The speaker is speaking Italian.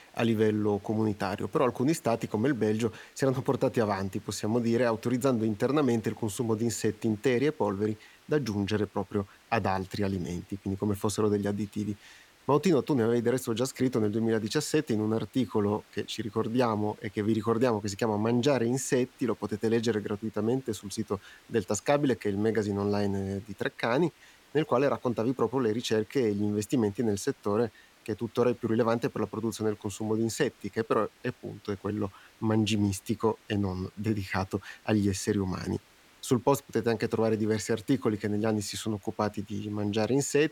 a livello comunitario, però alcuni stati come il Belgio si erano portati avanti, possiamo dire. Autorizzando internamente il consumo di insetti interi e polveri da aggiungere proprio ad altri alimenti, quindi come fossero degli additivi. Mautino, tu ne avevi del resto già scritto nel 2017 in un articolo che ci ricordiamo e che vi ricordiamo che si chiama Mangiare insetti. Lo potete leggere gratuitamente sul sito del Tascabile, che è il magazine online di Treccani nel quale raccontavi proprio le ricerche e gli investimenti nel settore che è tuttora il più rilevante per la produzione e il consumo di insetti che però è appunto è quello mangimistico e non dedicato agli esseri umani sul post potete anche trovare diversi articoli che negli anni si sono occupati di mangiare